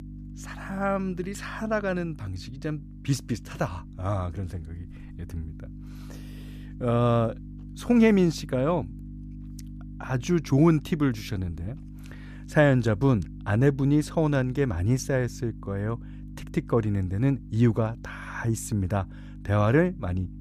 사람들이 살아가는 방식이 좀 비슷비슷하다. 아, 그런 생각이 듭니다. 어, 송혜민 씨가요. 아주 좋은 팁을 주셨는데. 사연자분 아내분이 서운한 게 많이 쌓였을 거예요. 틱틱거리는 데는 이유가 다 있습니다. 대화를 많이